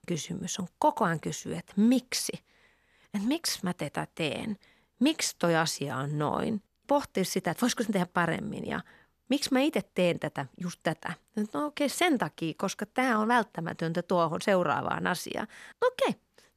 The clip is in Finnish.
kysymys on koko ajan kysyä, että miksi? Että miksi mä tätä teen? Miksi toi asia on noin? Pohtii sitä, että voisiko sen tehdä paremmin ja miksi mä itse teen tätä, just tätä? No okei, okay, sen takia, koska tämä on välttämätöntä tuohon seuraavaan asiaan. Okei. Okay